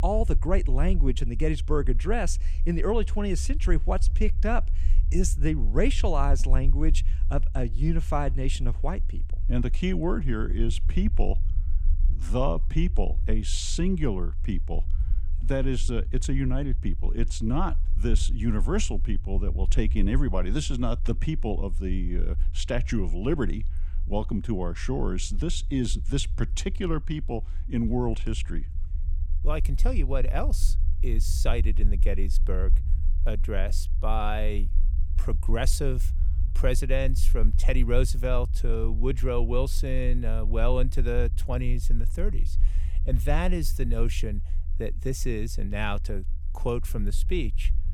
all the great language in the Gettysburg Address, in the early 20th century, what's picked up is the racialized language of a unified nation of white people. And the key word here is people, the people, a singular people. That is, uh, it's a united people. It's not this universal people that will take in everybody. This is not the people of the uh, Statue of Liberty, welcome to our shores. This is this particular people in world history. Well, I can tell you what else is cited in the Gettysburg Address by progressive presidents from Teddy Roosevelt to Woodrow Wilson, uh, well into the 20s and the 30s. And that is the notion that this is and now to quote from the speech